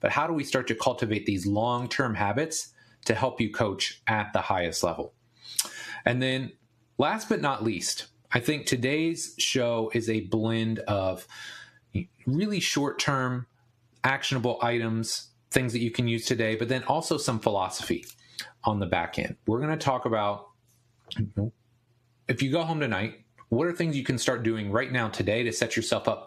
but how do we start to cultivate these long-term habits to help you coach at the highest level and then last but not least I think today's show is a blend of really short term actionable items, things that you can use today, but then also some philosophy on the back end. We're going to talk about mm-hmm. if you go home tonight, what are things you can start doing right now today to set yourself up